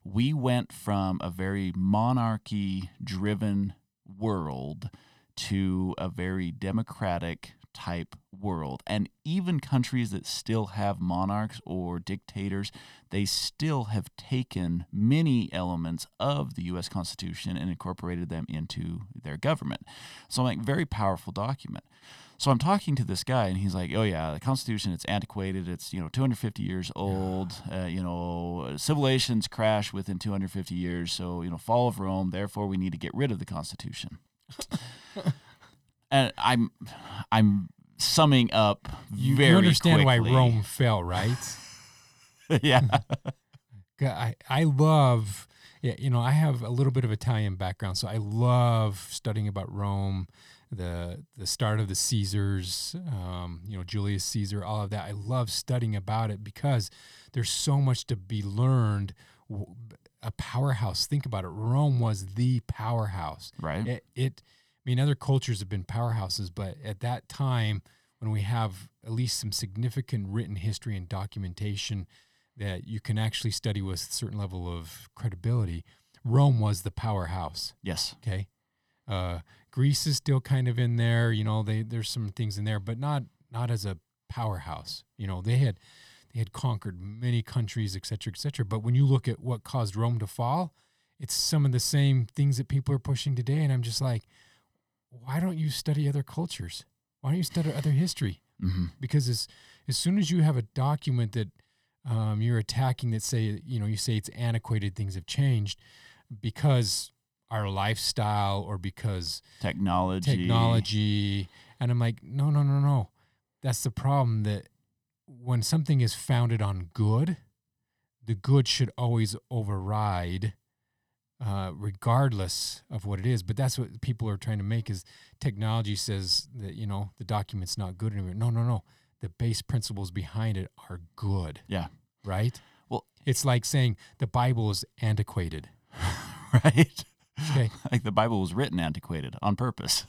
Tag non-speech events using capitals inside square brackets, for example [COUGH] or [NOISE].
we went from a very monarchy driven world. To a very democratic type world. And even countries that still have monarchs or dictators, they still have taken many elements of the US Constitution and incorporated them into their government. So, like, very powerful document. So, I'm talking to this guy, and he's like, Oh, yeah, the Constitution, it's antiquated. It's, you know, 250 years old. Uh, You know, civilizations crash within 250 years. So, you know, fall of Rome. Therefore, we need to get rid of the Constitution. [LAUGHS] [LAUGHS] and I'm, I'm summing up. Very you understand quickly. why Rome fell, right? [LAUGHS] yeah. God, I I love. Yeah, you know, I have a little bit of Italian background, so I love studying about Rome, the the start of the Caesars, um, you know, Julius Caesar, all of that. I love studying about it because there's so much to be learned. W- a powerhouse. Think about it. Rome was the powerhouse. Right. It, it. I mean, other cultures have been powerhouses, but at that time, when we have at least some significant written history and documentation that you can actually study with a certain level of credibility, Rome was the powerhouse. Yes. Okay. Uh, Greece is still kind of in there. You know, they there's some things in there, but not not as a powerhouse. You know, they had. He had conquered many countries et cetera et cetera but when you look at what caused rome to fall it's some of the same things that people are pushing today and i'm just like why don't you study other cultures why don't you study other history mm-hmm. because as, as soon as you have a document that um, you're attacking that say you know you say it's antiquated things have changed because our lifestyle or because technology technology and i'm like no no no no that's the problem that when something is founded on good, the good should always override, uh, regardless of what it is. But that's what people are trying to make: is technology says that you know the document's not good anymore. No, no, no. The base principles behind it are good. Yeah. Right. Well, it's like saying the Bible is antiquated. [LAUGHS] right. Okay? Like the Bible was written antiquated on purpose.